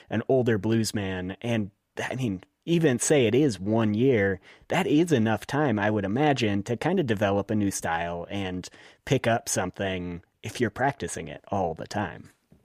an older blues man. And I mean, even say it is one year, that is enough time, I would imagine, to kind of develop a new style and pick up something if you're practicing it all the time.